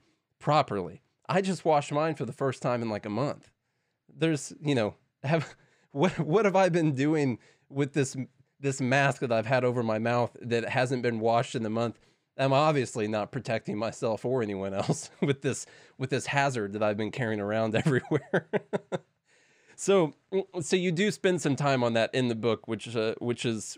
properly. I just washed mine for the first time in like a month. There's, you know, have, what, what have I been doing with this, this mask that I've had over my mouth that hasn't been washed in a month? I'm obviously not protecting myself or anyone else with this, with this hazard that I've been carrying around everywhere. so, so you do spend some time on that in the book, which, uh, which, is,